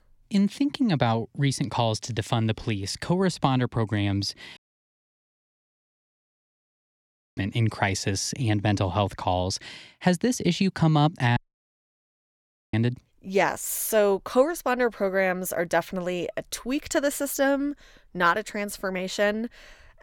In thinking about recent calls to defund the police, co responder programs involvement in crisis and mental health calls. Has this issue come up as expanded? Yes. So co responder programs are definitely a tweak to the system, not a transformation.